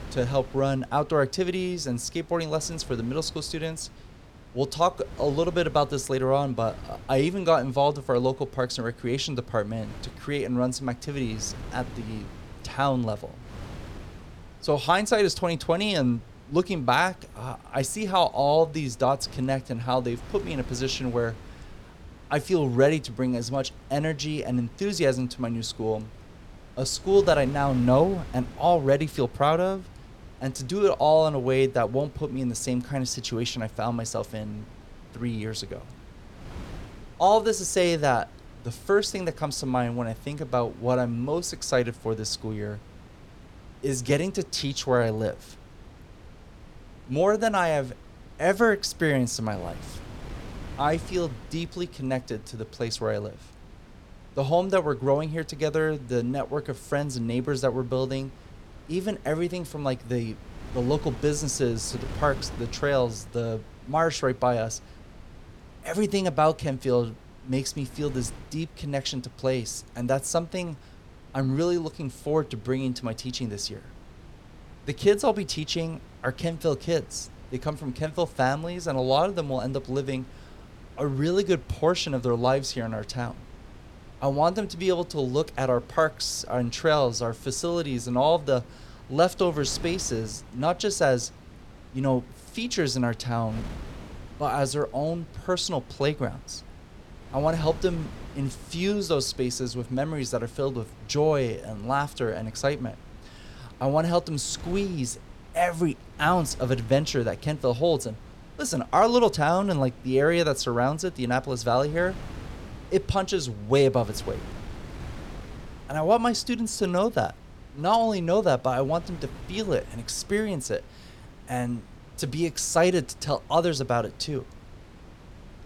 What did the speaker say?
to help run outdoor activities and skateboarding lessons for the middle school students We'll talk a little bit about this later on, but I even got involved with our local parks and recreation department to create and run some activities at the town level. So, hindsight is 2020, and looking back, uh, I see how all these dots connect and how they've put me in a position where I feel ready to bring as much energy and enthusiasm to my new school, a school that I now know and already feel proud of. And to do it all in a way that won't put me in the same kind of situation I found myself in three years ago. All of this to say that the first thing that comes to mind when I think about what I'm most excited for this school year is getting to teach where I live. More than I have ever experienced in my life, I feel deeply connected to the place where I live. The home that we're growing here together, the network of friends and neighbors that we're building. Even everything from like the, the local businesses to the parks, the trails, the marsh right by us, everything about Kenfield makes me feel this deep connection to place. And that's something I'm really looking forward to bringing to my teaching this year. The kids I'll be teaching are Kenfield kids, they come from Kenfield families, and a lot of them will end up living a really good portion of their lives here in our town. I want them to be able to look at our parks and trails, our facilities, and all of the leftover spaces, not just as, you know, features in our town, but as their own personal playgrounds. I want to help them infuse those spaces with memories that are filled with joy and laughter and excitement. I want to help them squeeze every ounce of adventure that Kentville holds. And listen, our little town and like the area that surrounds it, the Annapolis Valley here it punches way above its weight. And I want my students to know that. Not only know that, but I want them to feel it and experience it and to be excited to tell others about it too.